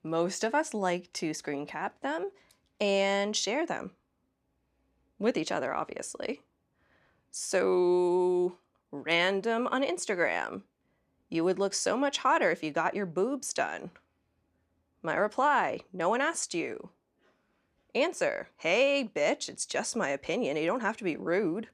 most of us like to screen cap them and share them with each other, obviously. So, random on Instagram, you would look so much hotter if you got your boobs done. My reply, no one asked you. Answer, hey bitch, it's just my opinion. You don't have to be rude.